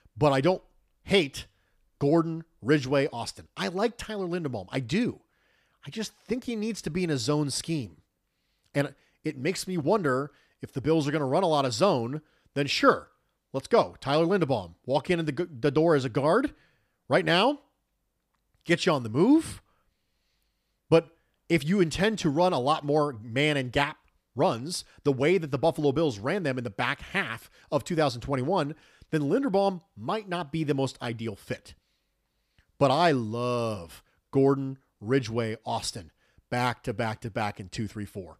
but I don't hate Gordon Ridgeway Austin. I like Tyler Lindemann. I do. I just think he needs to be in a zone scheme. And it makes me wonder if the Bills are going to run a lot of zone, then sure, let's go. Tyler Lindemann, walk in the, the door as a guard right now, get you on the move. But if you intend to run a lot more man and gap runs, the way that the Buffalo Bills ran them in the back half of 2021, then Linderbaum might not be the most ideal fit. But I love Gordon Ridgeway Austin back to back to back in two, three, four.